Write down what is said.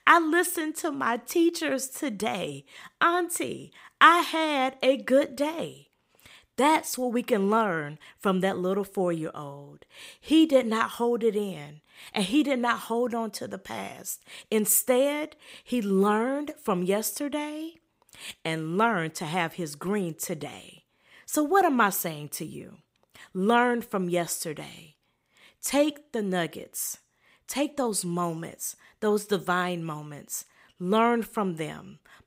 I listened to my teachers today. Auntie, I had a good day. That's what we can learn from that little four year old. He did not hold it in and he did not hold on to the past. Instead, he learned from yesterday and learned to have his green today. So, what am I saying to you? Learn from yesterday. Take the nuggets, take those moments, those divine moments, learn from them,